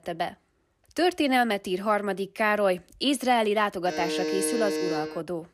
be. Történelmet ír harmadik Károly, izraeli látogatásra készül az uralkodó.